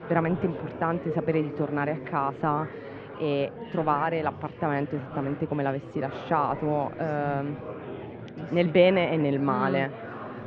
veramente importante sapere di tornare a casa e trovare l'appartamento esattamente come l'avessi lasciato, sì. Ehm, sì, nel sì. bene e nel male.